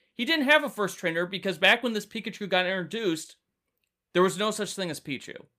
he didn't have a first trainer because back when this pikachu got introduced there was no such thing as pikachu